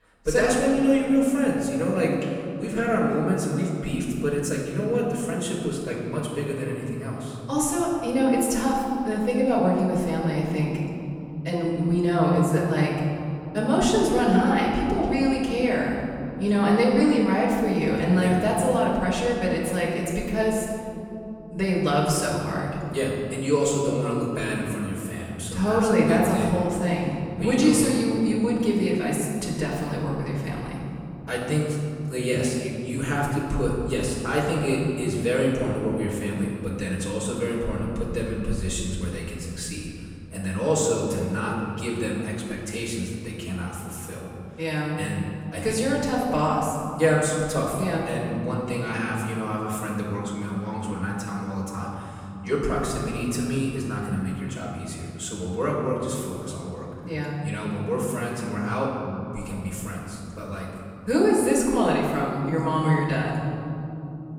But so, that's when you know you're real friends. You know, like we've had our moments and we've beefed, but it's like, you know what? The friendship was like much bigger than anything else. Also, you know, it's tough. The thing about working with family, I think, and we know, is that like, emotions run high people really care you know and they really ride for you and like yeah. that's a lot of pressure but it's like it's because they love so hard yeah and you also don't want to look bad in front of your fam so totally that's a, that's thing. a whole thing but would you, know, you so you you would give the advice to definitely work with your family i think yes you, you have to put yes i think it is very important to work with your family but then it's also very important to put them in positions where they can succeed and then also to not give them expectations that they cannot fulfill. Yeah, and because you're a tough boss. Yeah, I'm super tough. Yeah, and one thing I have, you know, I have a friend that works with me on Wong's, and I tell him all the time, "Your proximity to me is not going to make your job easier." So when we're at work, just focus on work. Yeah, you know, when we're friends and we're out, we can be friends. But like, who is this quality from your mom or your dad?